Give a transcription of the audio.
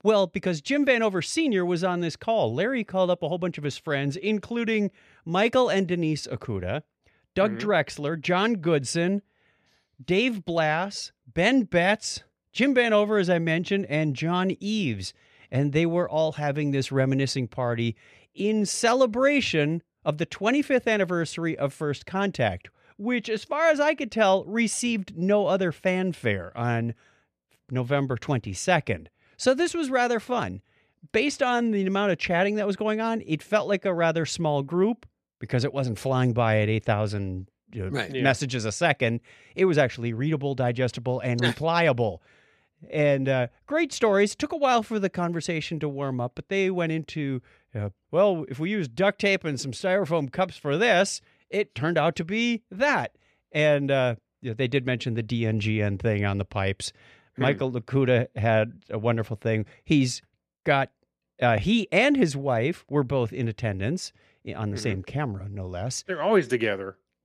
Well, because Jim Van Over Sr. was on this call. Larry called up a whole bunch of his friends, including Michael and Denise Akuda, Doug mm-hmm. Drexler, John Goodson, Dave Blass, Ben Betts, Jim Van Over, as I mentioned, and John Eves. And they were all having this reminiscing party in celebration of the twenty fifth anniversary of First Contact. Which, as far as I could tell, received no other fanfare on november twenty second. So this was rather fun. Based on the amount of chatting that was going on, it felt like a rather small group because it wasn't flying by at eight thousand know, right. messages a second. It was actually readable, digestible, and replyable. and uh, great stories took a while for the conversation to warm up, but they went into uh, well, if we use duct tape and some styrofoam cups for this, it turned out to be that, and uh, they did mention the DNGN thing on the pipes. Hmm. Michael Lacuda had a wonderful thing. He's got uh, he and his wife were both in attendance on the hmm. same camera, no less. They're always together.